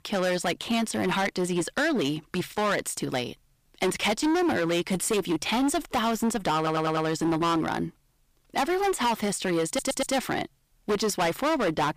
killers like cancer and heart disease early before it's too late. And catching them early could save you tens of thousands of dollars in the long run. Everyone's health history is different, which is why Forward